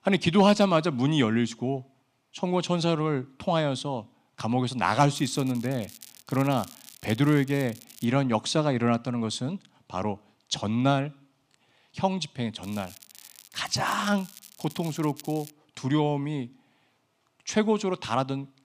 아니 기도하자마자 문이 열리고 천고천사를 통하여서 감옥에서 나갈 수 있었는데 그러나 베드로에게 이런 역사가 일어났다는 것은 바로 전날 형집행 전날 가장 고통스럽고 두려움이 최고조로 달아든